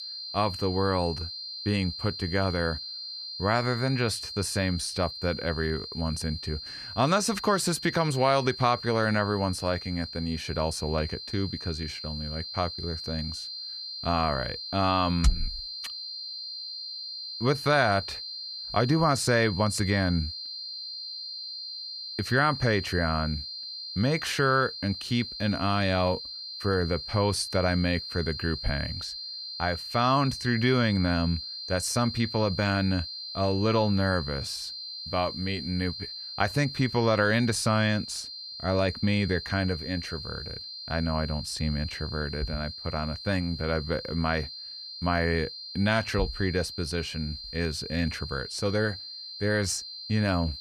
of the world being put together rather than just the same stuff that everyone's into. Unless, of course, this becomes wildly popular and everyone's liking it, then you should also like it too, because you should only like popular things. All right. Um, with that, I do want to say once again if you're on Patreon, make sure and keep an eye out. For the posts that I make for the group hangs, I've found through doing them that some people have been a little nervous about meeting new- pe- I think people that are into science are like me they're kind of introverted. I know I don't seem introverted, and I put on a thing, but i but my my natural predisposition is introvert, so there, there's you know